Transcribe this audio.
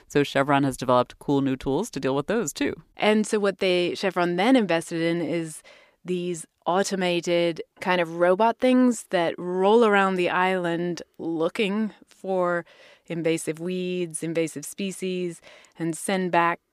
So Chevron has developed cool new tools to deal with those too. And so what they Chevron then invested in is these automated kind of robot things that roll around the island looking for invasive weeds invasive species and send back